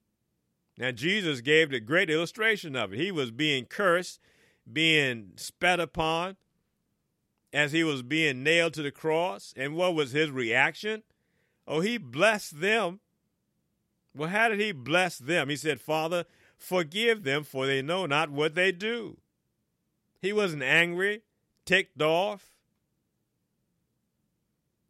Now Jesus gave the great illustration of it. He was being cursed, being spat upon. As he was being nailed to the cross, and what was his reaction? Oh, he blessed them. Well, how did he bless them? He said, Father, forgive them, for they know not what they do. He wasn't angry, ticked off,